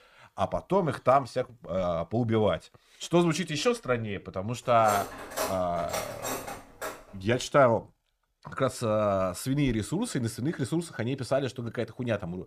а потом их там всех э, поубивать. Что звучит еще страннее, потому что э, я читал, как раз э, свиные ресурсы, и на свиных ресурсах они писали, что какая-то хуйня там